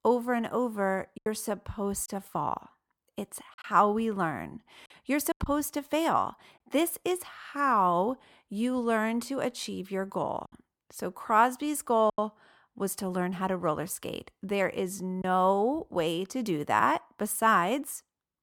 Over and over, you're supposed to fall. It's how we learn. You're supposed to fail. This is how you learn to achieve your goal. So, Crosby's goal was to learn how to roller skate. There is no way to do that besides